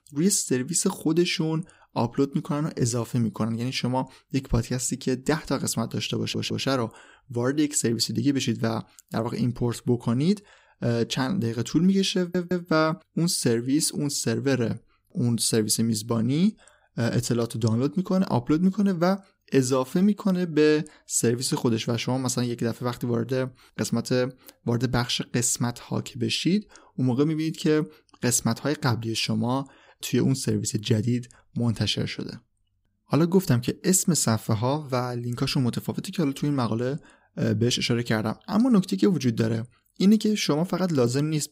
ریس سرویس خودشون آپلود میکنن و اضافه میکنن یعنی شما یک پادکستی که 10 تا قسمت داشته باشه رو وارد یک سرویس دیگه بشید و در واقع ایمپورت بکنید چند دقیقه طول میکشه و اون سرویس اون سرور اون سرویس میزبانی اطلاعات رو دانلود میکنه آپلود میکنه و اضافه میکنه به سرویس خودش و شما مثلا یک دفعه وقتی وارد قسمت وارد بخش قسمت ها که بشید اون موقع میبینید که قسمت های قبلی شما توی اون سرویس جدید منتشر شده حالا گفتم که اسم صفحه ها و لینک هاشون متفاوتی که حالا توی این مقاله بهش اشاره کردم اما نکته که وجود داره اینه که شما فقط لازم نیست